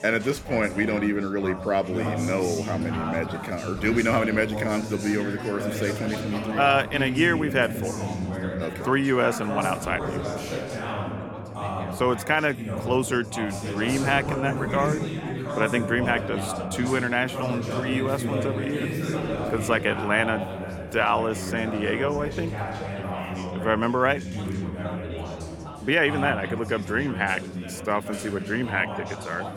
And at this point, we don't even really probably know how many Magic Con or do we know how many Magic Cons there'll be over the course of say 2023? Uh, in a year, we've had four, okay, three U.S. and one outside the U.S. So it's kind of closer to DreamHack in that regard. But I think DreamHack does two international and three U.S. ones every year because it's like Atlanta, Dallas, San Diego, I think, if I remember right. But yeah, even that I could look up Dream Hack stuff and see what Dream Hack tickets are.